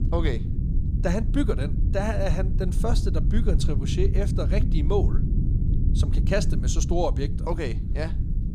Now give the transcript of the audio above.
Okay. Da han bygger den, der er han den første, der bygger en trebuchet efter rigtige mål, som kan kaste med så store objekter. Okay, ja.